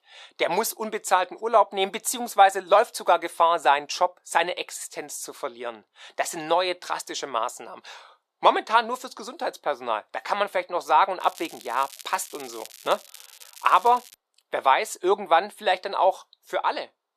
der muss unbezahlten Urlaub nehmen, beziehungsweise läuft sogar Gefahr, seinen Job, seine Existenz zu verlieren. Das sind neue, drastische Maßnahmen. Momentan nur fürs Gesundheitspersonal. Da kann man vielleicht noch sagen und abwägen, ja, passt und so. Ne? Aber wer weiß, irgendwann vielleicht dann auch für alle.